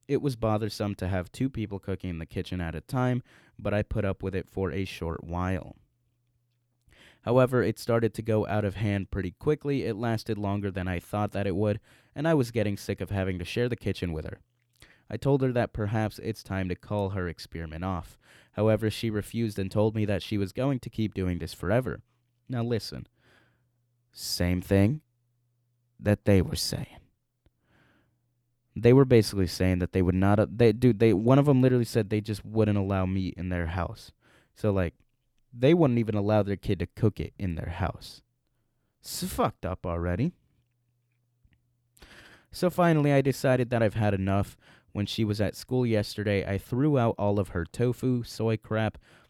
It was bothersome to have two people cooking in the kitchen at a time, but I put up with it for a short while. However, it started to go out of hand pretty quickly. It lasted longer than I thought that it would, and I was getting sick of having to share the kitchen with her. I told her that perhaps it's time to call her experiment off. However, she refused and told me that she was going to keep doing this forever. Now listen. Same thing that they were saying. They were basically saying that they would not they dude, they one of them literally said they just wouldn't allow me in their house. So like they wouldn't even allow their kid to cook it in their house. It's fucked up already. So finally, I decided that I've had enough. When she was at school yesterday, I threw out all of her tofu, soy crap,